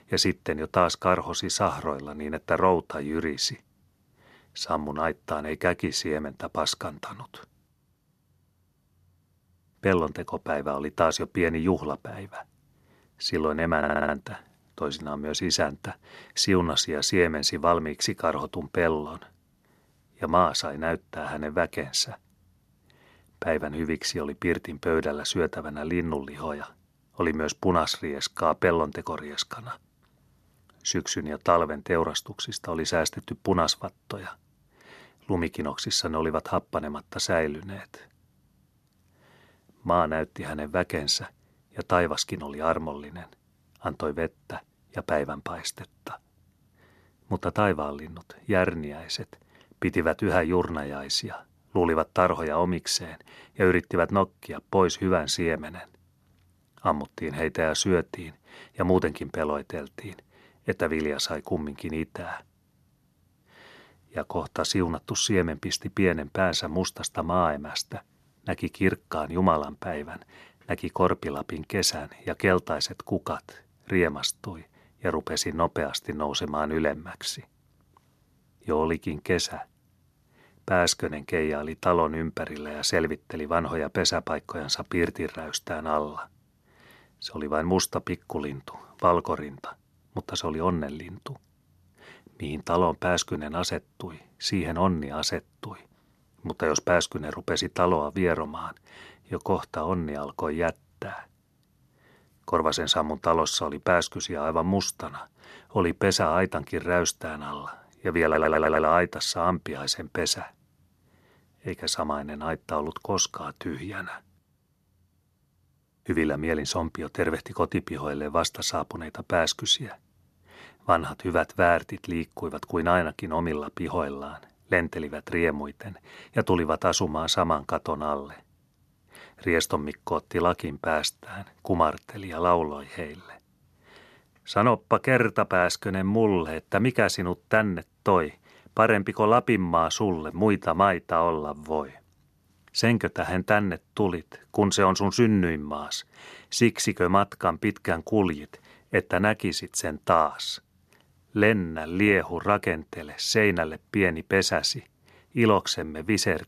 ja sitten jo taas karhosi sahroilla niin, että routa jyrisi. Sammu naittaan ei käki siementä paskantanut. Pellontekopäivä oli taas jo pieni juhlapäivä. Silloin emäntä, toisinaan myös isäntä, siunasi ja siemensi valmiiksi karhotun pellon, ja maa sai näyttää hänen väkensä. Päivän hyviksi oli Pirtin pöydällä syötävänä linnunlihoja. Oli myös punasrieskaa pellon Syksyn ja talven teurastuksista oli säästetty punasvattoja. Lumikinoksissa ne olivat happanematta säilyneet. Maa näytti hänen väkensä ja taivaskin oli armollinen. Antoi vettä ja päivän paistetta. Mutta taivaallinnut, järniäiset, pitivät yhä jurnajaisia, luulivat tarhoja omikseen ja yrittivät nokkia pois hyvän siemenen. Ammuttiin heitä ja syötiin ja muutenkin peloiteltiin, että vilja sai kumminkin itää. Ja kohta siunattu siemen pisti pienen päänsä mustasta maaemästä, näki kirkkaan Jumalan päivän, näki korpilapin kesän ja keltaiset kukat riemastui ja rupesi nopeasti nousemaan ylemmäksi. Jo olikin kesä. Pääskönen oli talon ympärillä ja selvitteli vanhoja pesäpaikkojansa räystään alla. Se oli vain musta pikkulintu, valkorinta, mutta se oli onnellintu. Mihin talon pääskynen asettui, siihen onni asettui. Mutta jos pääskynen rupesi taloa vieromaan, jo kohta onni alkoi jättää. Korvasen samun talossa oli pääskysiä aivan mustana. Oli pesä aitankin räystään alla, ja vielä aitassa ampiaisen pesä. Eikä samainen aitta ollut koskaan tyhjänä. Hyvillä mielin sompio tervehti kotipihoille vasta saapuneita pääskysiä. Vanhat hyvät väärtit liikkuivat kuin ainakin omilla pihoillaan, lentelivät riemuiten ja tulivat asumaan saman katon alle. Riestomikko otti lakin päästään, kumarteli ja lauloi heille. Sanoppa kertapääskönen mulle, että mikä sinut tänne toi, parempiko Lapinmaa sulle muita maita olla voi. Senkö tähän tänne tulit, kun se on sun synnyinmaas? Siksikö matkan pitkän kuljit, että näkisit sen taas? Lennä liehu rakentele seinälle pieni pesäsi, iloksemme